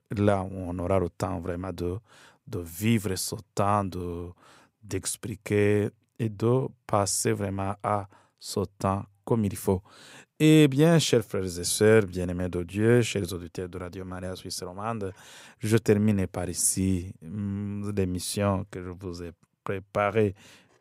Là, on aura le temps vraiment de, de vivre ce temps, de, d'expliquer et de passer vraiment à ce temps comme il faut. Eh bien, chers frères et sœurs, bien-aimés de Dieu, chers auditeurs de Radio Maria Suisse Romande, je termine par ici l'émission que je vous ai préparée